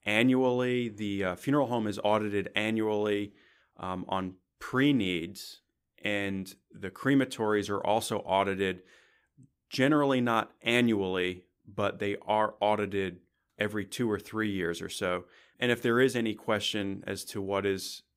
annually. The uh, funeral home is audited annually um, on pre needs, and the crematories are also audited, generally not annually, but they are audited every two or three years or so. And if there is any question as to what is